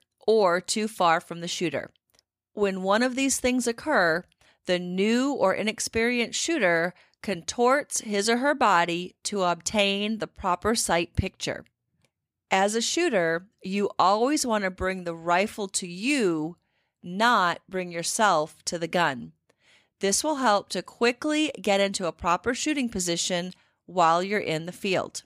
or too far from the shooter when one of these things occur the new or inexperienced shooter contorts his or her body to obtain the proper sight picture as a shooter you always want to bring the rifle to you not bring yourself to the gun this will help to quickly get into a proper shooting position while you're in the field.